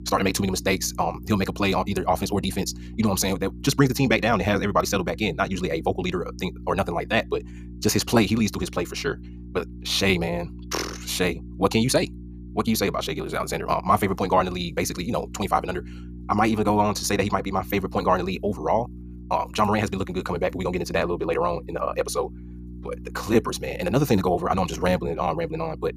Starting to make too many mistakes. Um, he'll make a play on either offense or defense, you know what I'm saying? That just brings the team back down and has everybody settled back in. Not usually a vocal leader or thing or nothing like that, but just his play. He leads through his play for sure. But Shay, man. Shay. What can you say? What can you say about Shea Gillard's Alexander? Um, my favorite point guard in the league, basically, you know, 25 and under. I might even go on to say that he might be my favorite point guard in the league overall. Um, John Morant has been looking good coming back, but we're gonna get into that a little bit later on in the uh, episode. But the Clippers, man, and another thing to go over—I know I'm just rambling on, rambling on—but